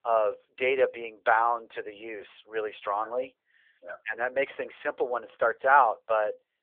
of data being bound to the use really strongly, yeah. and that makes things simple when it starts out. But